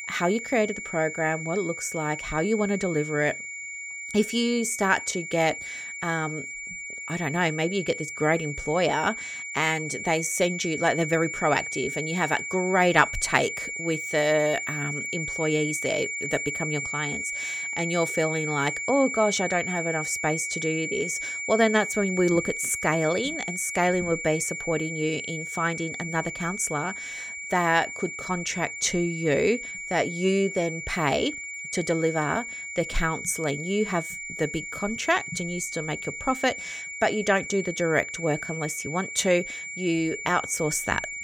how you created the program what it looks like how you want to deliver it if you start to get um I don't know. Maybe you get this great employer and they send you like they're very proactive, and you have a great uptake with the um, employees there that become your clients. And you're feeling like, oh gosh, I don't have enough space to do this. Well, then that's when we look at scaling, and scaling would be supporting you in finding another counselor that could contract to you that you then pay. To deliver the counseling, you have the big contract and you still make your profit, but you don't do the direct work unless you want to. You outsource that